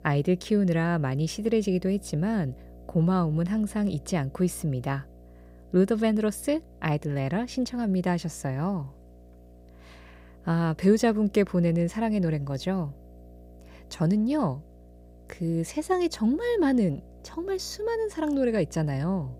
아이들 키우느라 많이 시들해지기도 했지만 고마움은 항상 잊지 않고 있습니다. 루더 벤드로스 아이들레더 신청합니다 하셨어요. 아, 배우자분께 보내는 사랑의 노래인 거죠? 저는요, 그 세상에 정말 많은, 정말 수많은 사랑 노래가 있잖아요.